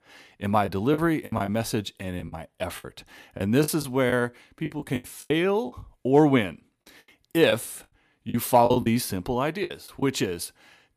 in my delivery, in my message, and in my effort. And this is where people can fail or win. If you follow these simple ideas which is